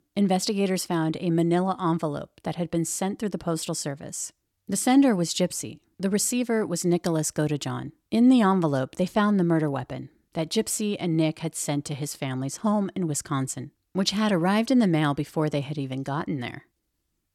investigators found a manila envelope that had been sent through the postal service. The sender was Gypsy, the receiver was Nicholas Godijon. In the envelope, they found the murder weapon that Gypsy and Nick had sent to his family's home in Wisconsin. Which had arrived in the mail before they had even gotten there.